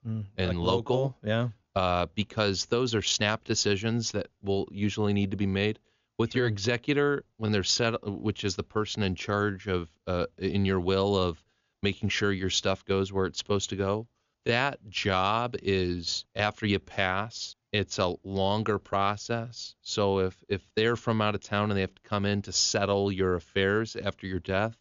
mm, and like local, local, yeah, uh, because those are snap decisions that will usually need to be made with sure. your executor when they're set, which is the person in charge of uh, in your will of making sure your stuff goes where it's supposed to go. That job is after you pass it's a longer process so if, if they're from out of town and they have to come in to settle your affairs after your death